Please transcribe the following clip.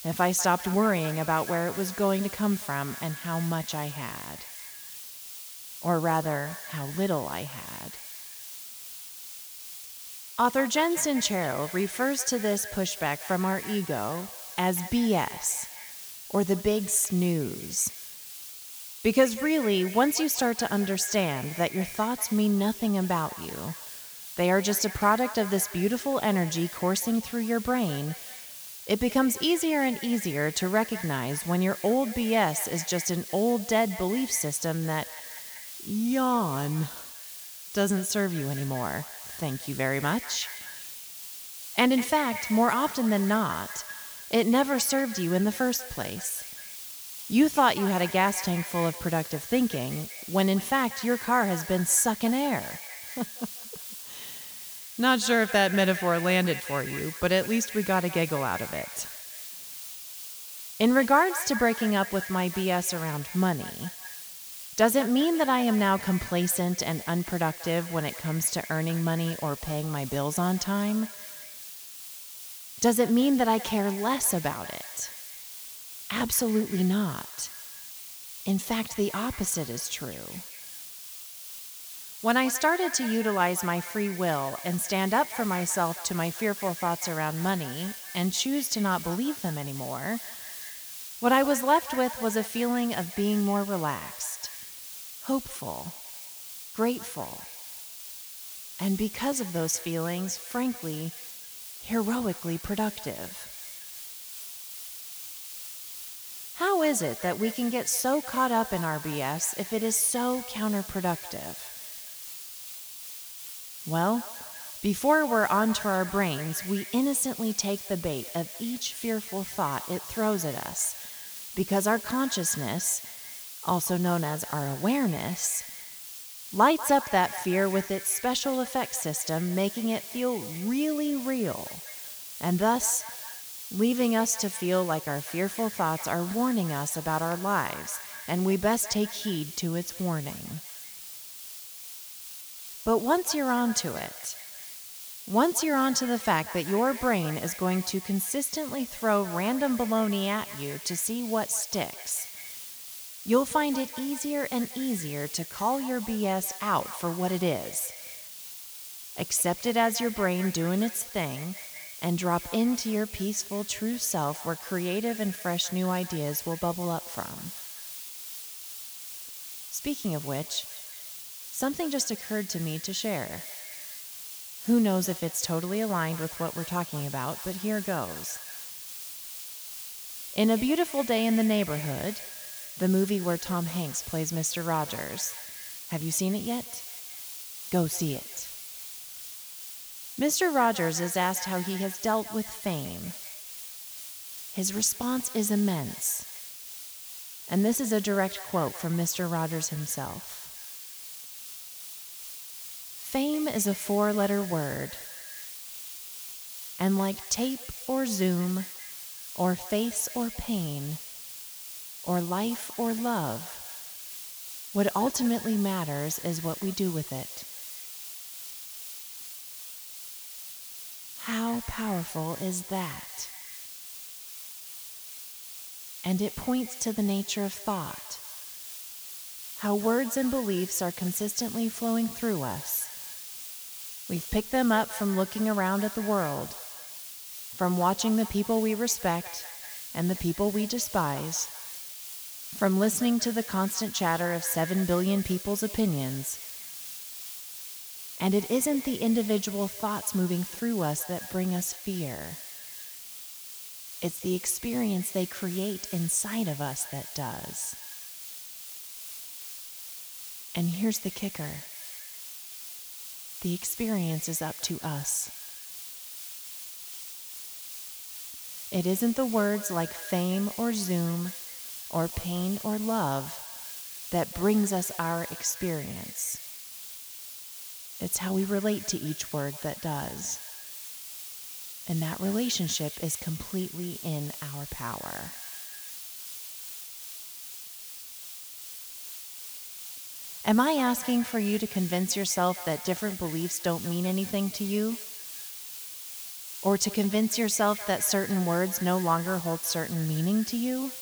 if i stopped worrying about where it was going to come from and how much i had. Or rather, how little I had. Author Jen Sincero refers to this pushback from our ego as BS, or the big snooze. Because really, once you start to understand that your thoughts mean nothing about you, they are just a product of this beautiful energy coursing through your brain, it becomes easier and easier to recognize when your old BS is just an old dead belief system that. Yawn doesn't serve you anymore. Thank you very much. And in fact, more often than not, it never served you in the first place. You thought you had a gas tank full of productive thinking, when in fact your car has been sucking air. not sure if that metaphor landed for you, but at least we got a giggle out of it. In regards to breaking up with my BS around money, does it mean that I am now complacent and unproductive when it comes to earning money or paying my bills on time? Does it mean that I care less about it? Absolutely not. In fact, the opposite is true. When I started to utilize my free will and stand up for myself to my fearful thoughts around money and choose to not believe them anymore, what I was left with was a feeling of being more relaxed. Hopeful, grateful, and because of those feelings, frankly, heroically productive. How is it that we can get so caught up in our BS if it is so counterproductive? Well, before we're onto our brains, we innocently take the bait of each fearful thought it throws at us because our consciousness, also known as our awareness, lights up that fear with its special effects system, making it feel really real, and thus leaving us to feel like our fearful thoughts are warning us about our lives and we best take heed to its warning. But once you're onto it, once you're onto the fact that your brain is going to consistently throw random baloney at you to see what sticks, You'll find it easier and easier to call your BS out for what it is. Accept it as your brain doing its thing and drop into your peaceful true self where creative and fresh new ideas will bubble up from. Speaking of which, something just occurred to me to share. Who knows if it's totally aligned with what we're talking about, but here goes. In a beautiful day in the neighborhood, the movie where Tom Hanks plays Mr. Rogers. Have you seen it yet? Go see it. Mr. Rogers is asked how he has dealt with fame. His response is immense. And this is a direct quote from Mr. Rogers himself Fame is a four letter word. And like tape or zoom or face or pain, or life or love. What ultimately matters is what we do with it. How powerful is that? And it points to the nature of thought, how words and beliefs are consistently flowing through us. We've picked them up from looking around at the world, from watching the people we respect and the people we despise. From listening to the constant chatter of seven billion people's opinions. And it isn't the individual thoughts moving through us that bring us fear. It's the experience they create inside of us that does. And here's the kicker the experience is up to us. It isn't the words like fame or Zoom. Or pain or love that brings us our experience. It's how we relate to each word that does. And that relationship is completely in our power. Am I asking for you to convince yourself that different beliefs don't mean anything to you? Or to convince yourself that certain words no longer hold certain meaning to you?